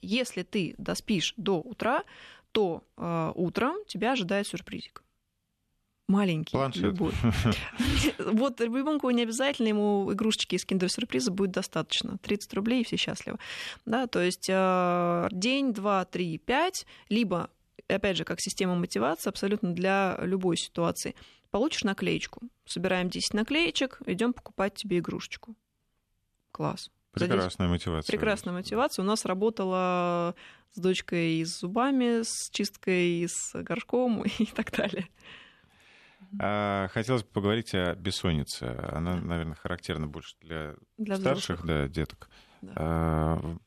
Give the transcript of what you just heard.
Если ты доспишь до утра, то э, утром тебя ожидает сюрпризик. Маленький, Вот ребенку не обязательно, ему игрушечки из киндер-сюрприза будет достаточно. 30 рублей, и все счастливы. Да, то есть день, два, три, пять, либо и опять же, как система мотивации абсолютно для любой ситуации. Получишь наклеечку. Собираем 10 наклеечек, идем покупать тебе игрушечку. Класс. Прекрасная 10... мотивация. Прекрасная мотивация. У нас работала с дочкой и с зубами, с чисткой, и с горшком и так далее. Хотелось бы поговорить о бессоннице. Она, наверное, характерна больше для, для старших для деток.